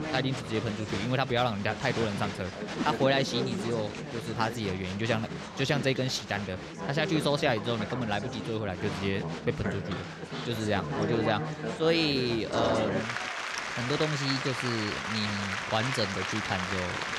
，他一定就直接喷出去，因为他不要让人家太多人上车，他回来洗你只有就是他自己的原因，就像那就像这一根洗单的，他下去收下来之后，你根本来不及追回来，就直接被喷出去了，就是这样，我、哦、就是这样，所以嗯。呃很多东西就是你完整的去看之后